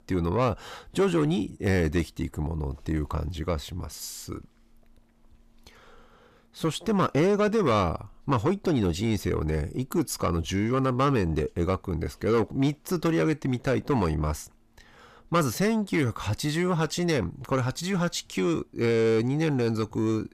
ていうのは徐々に、えー、できていくものっていう感じがします。そして、まあ、映画では、まあ、ホイットニーの人生をね、いくつかの重要な場面で描くんですけど、3つ取り上げてみたいと思います。まず、1988年、これ88九2年連続